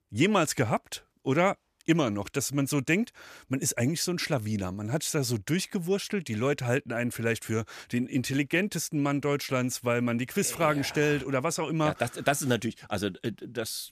jemals gehabt oder? immer noch, dass man so denkt, man ist eigentlich so ein Schlawiner, man hat es da so durchgewurstelt, die Leute halten einen vielleicht für den intelligentesten Mann Deutschlands, weil man die Quizfragen yeah. stellt oder was auch immer. Ja, das, das ist natürlich, also das,